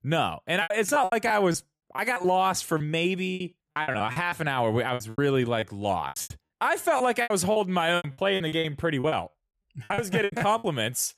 no. and I, it's not like i was, i got lost for maybe, i don't know, a half an hour. i was really like lost. i felt like i was holding my own playing the game pretty well. i was getting compliments